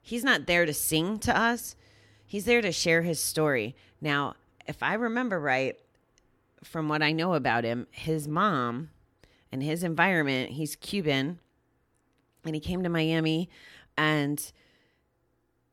he's not there to sing to us he's there to share his story now if i remember right from what i know about him his mom and his environment he's cuban and he came to Miami and